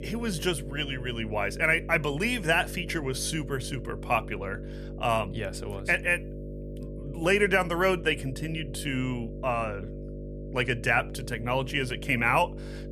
it was just really really wise and i, I believe that feature was super super popular um, yes it was and, and later down the road they continued to uh like adapt to technology as it came out